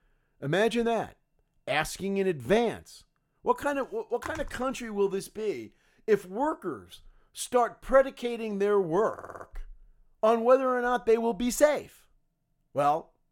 Imagine that asking in advance, What kind of, what, what kind of country will this be if workers? start predicating their work on whether or not they will be safe well